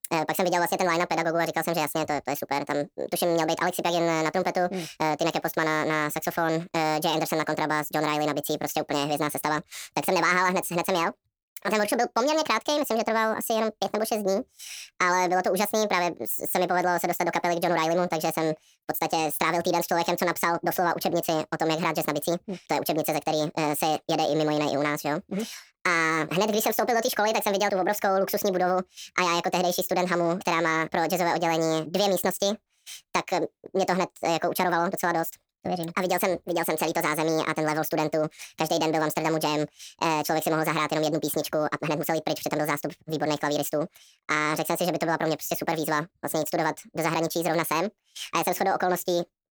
pak jsem viděl vlastně ten line-up pedagogu a říkal jsem, že jasně, to, to je super, tam tuším měl být Alexi Pjagin na trumpetu, hmm. Tineke Postma na, na saxofon, Jay Anderson na kontrabas, John Riley na bicí prostě úplně hvězdná sestava. Tak jsem neváhal a hned, hned jsem jel. A ten workshop byl poměrně krátký, myslím, že trval asi jenom pět nebo šest dní ale bylo to úžasné, právě se mi povedlo se dostat do kapely k Johnu Rileymu, takže jsem v podstatě strávil týden s člověkem, co napsal doslova učebnici o tom, jak hrát jazz na bicí. Hmm. To je učebnice, ze který se jede i mimo jiné i u nás, že jo. Hmm. A hned, když jsem vstoupil do té školy, tak jsem viděl tu obrovskou luxusní budovu a já jako tehdejší student Hamu, která má pro jazzové oddělení dvě místnosti tak mě to hned jako učarovalo docela dost. To věřím. A viděl jsem, viděl jsem celý to zázemí a ten level studentů. Každý den byl v Amsterdamu jam. Člověk si mohl zahrát jenom jednu písničku a hned musel jít pryč, protože tam byl zástup výborných klavíristů. A řekl jsem si, že by to byla pro mě prostě super výzva vlastně jít studovat do zahraničí zrovna sem. A já jsem shodou okolností